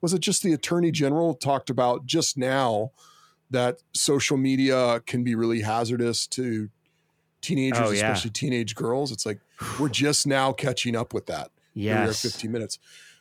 was it just the attorney general talked about just now? That social media can be really hazardous to teenagers, oh, yeah. especially teenage girls. It's like we're just now catching up with that. Yeah, fifteen minutes.